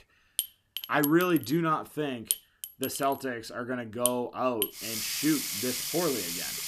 I really do not think the Celtics are going to go out and shoot this poorly again.